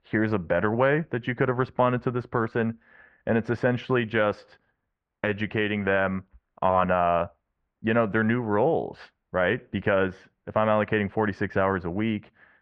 here's a better way that you could have responded to this person and it's essentially just educating them on uh you know their new roles right because if I'm allocating 46 hours a week